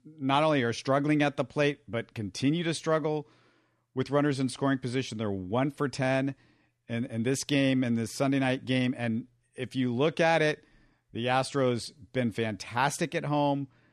not only are struggling at the plate but continue to struggle with runners in scoring position, they're one for ten, in in this game, and this Sunday night game. And if you look at it, the Astros been fantastic at home.